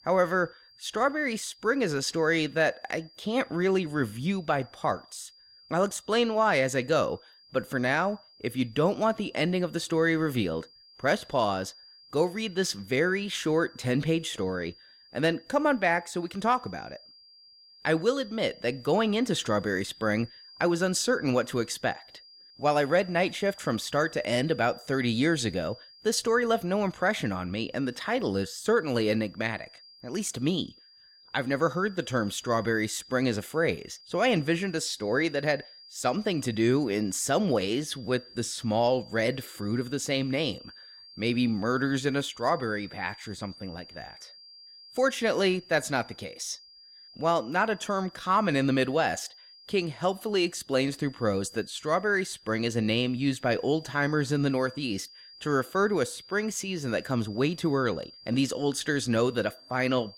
However, Strawberry Spring is a story that I can't really review by parts. I'll explain why as I go, but for now, if you don't want the ending of the story revealed, press pause, go read this very short 10-page story, and then come on back so we can talk about it. I will admit that going into Strawberry Spring, I was uncertain what to expect. While I read Night Shift from start to end about 30 years ago, the story left no impression on me and the title is certainly enigmatic at least to me i've never heard the term strawberry spring as a phrase so i envisioned a story that had something to do in some ways with the small red fruit of the same name maybe murders in a strawberry patch or something like that fortunately that's not the case well not a term common in the midwest King helpfully explains through prose that strawberry spring is a name used by old timers in the Northeast to refer to a spring season that comes way too early, and these oldsters know that a final,